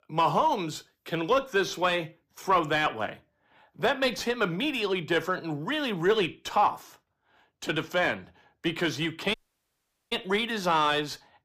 Mahomes can look this way, throw that way. That makes him immediately different and really, really tough to defend because you can't read his eyes